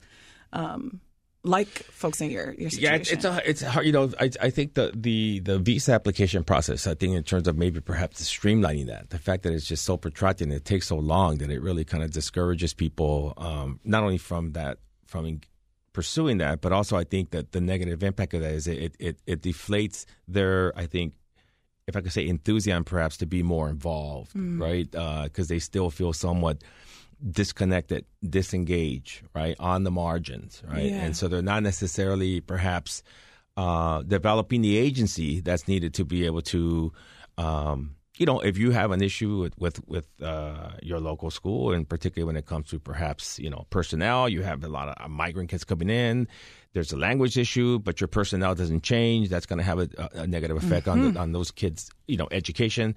um like folks in your, your situation. Yeah, it, it's, a, it's a hard. You know, I, I think the, the, the visa application process, I think, in terms of maybe perhaps streamlining that, the fact that it's just so protracted and it takes so long that it really kind of discourages people, um, not only from, that, from pursuing that, but also I think that the negative impact of that is it, it, it deflates their, I think, if I could say, enthusiasm perhaps to be more involved, mm. right? Because uh, they still feel somewhat disconnected disengage right on the margins right yeah. and so they're not necessarily perhaps uh, developing the agency that's needed to be able to um, you know, if you have an issue with with, with uh, your local school, and particularly when it comes to perhaps you know personnel, you have a lot of migrant kids coming in. There's a language issue, but your personnel doesn't change. That's going to have a, a negative effect mm-hmm. on the, on those kids, you know, education.